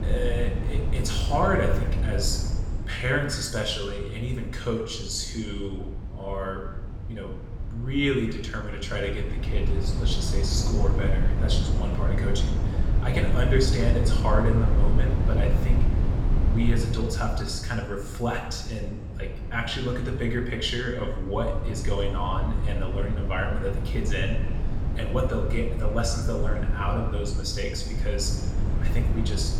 it's hard i think as parents especially and even coaches who are you know really determined to try to get the kid to let's just say score better that's just one part of coaching i can understand it's hard in the moment but i think we as adults have to kind of reflect and like actually look at the bigger picture of what is going on and the learning environment that the kids in and what they'll get the lessons they'll learn out of those mistakes because i think we just